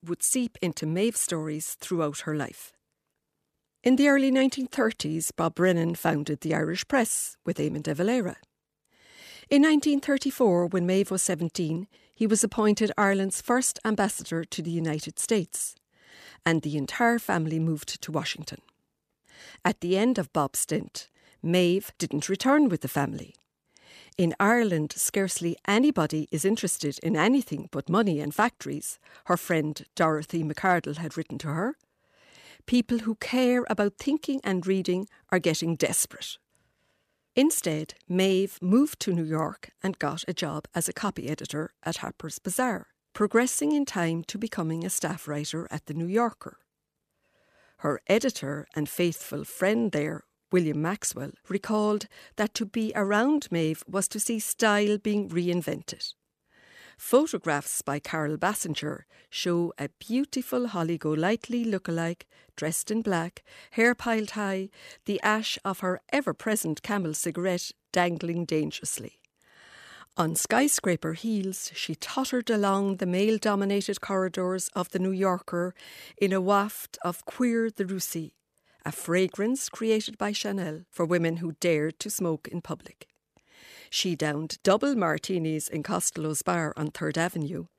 would seep into Maeve's stories throughout her life. In the early 1930s, Bob Brennan founded the Irish Press with Eamon De Valera. In 1934, when Maeve was 17, he was appointed Ireland's first ambassador to the United States. And the entire family moved to Washington. At the end of Bob's stint, Maeve didn't return with the family. In Ireland, scarcely anybody is interested in anything but money and factories, her friend Dorothy McArdle had written to her. People who care about thinking and reading are getting desperate. Instead, Mave moved to New York and got a job as a copy editor at Harper's Bazaar. Progressing in time to becoming a staff writer at the New Yorker. Her editor and faithful friend there, William Maxwell, recalled that to be around Maeve was to see style being reinvented. Photographs by Carol Bassinger show a beautiful Holly Golightly lookalike, dressed in black, hair piled high, the ash of her ever present camel cigarette dangling dangerously. On skyscraper heels, she tottered along the male-dominated corridors of the New Yorker in a waft of Queer the Russie, a fragrance created by Chanel for women who dared to smoke in public. She downed double martinis in Costello's Bar on 3rd Avenue